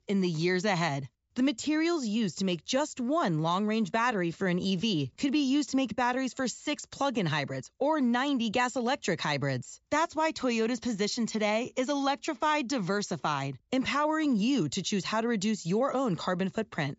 in the years ahead the materials used to make just one long range battery for an EV could be used to make batteries for six plug-in hybrids or 90 gas electric hybrids that's why Toyota's position today is electrified diversified empowering you to choose how to reduce your own carbon footprint